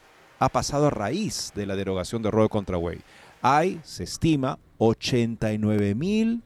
ha pasado a raíz de la derogación de Roe contra Wade. Hay, se estima, 89 mil